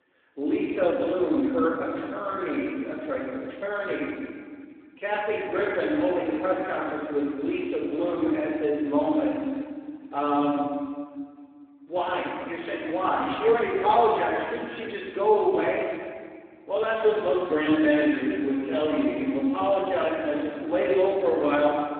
Lisa Bloom. Her attorney, that's right, attorney. Kathy Griffin holding a press conference with Lisa Bloom at this moment. Um, why you're saying why? She already apologized. Shouldn't she just go away? Well, that's what most brand managers would tell you. You've apologized now. Just lay low for a while.